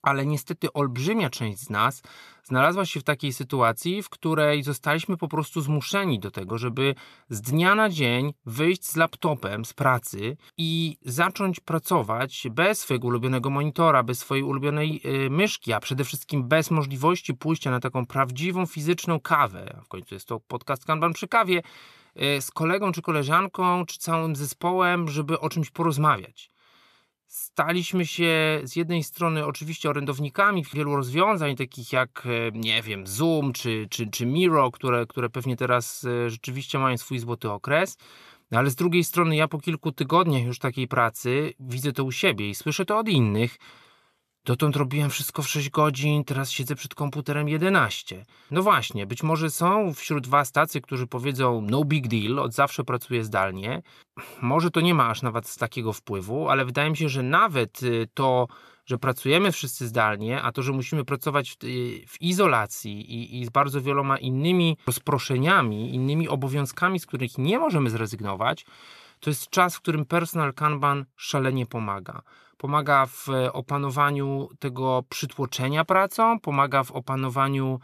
Ale niestety olbrzymia część z nas znalazła się w takiej sytuacji, w której zostaliśmy po prostu zmuszeni do tego, żeby z dnia na dzień wyjść z laptopem, z pracy i zacząć pracować bez swojego ulubionego monitora, bez swojej ulubionej myszki, a przede wszystkim bez możliwości pójścia na taką prawdziwą fizyczną kawę, a w końcu jest to podcast Kanban przy kawie z kolegą czy koleżanką, czy całym zespołem, żeby o czymś porozmawiać. Staliśmy się z jednej strony oczywiście orędownikami wielu rozwiązań, takich jak, nie wiem, Zoom czy, czy, czy Miro, które, które pewnie teraz rzeczywiście mają swój złoty okres. No ale z drugiej strony, ja po kilku tygodniach już takiej pracy widzę to u siebie i słyszę to od innych. Dotąd robiłem wszystko w 6 godzin, teraz siedzę przed komputerem 11. No właśnie, być może są wśród Was tacy, którzy powiedzą: No big deal, od zawsze pracuję zdalnie. Może to nie ma aż nawet z takiego wpływu, ale wydaje mi się, że nawet to, że pracujemy wszyscy zdalnie, a to, że musimy pracować w izolacji i, i z bardzo wieloma innymi rozproszeniami, innymi obowiązkami, z których nie możemy zrezygnować. To jest czas, w którym personal kanban szalenie pomaga. Pomaga w opanowaniu tego przytłoczenia pracą, pomaga w opanowaniu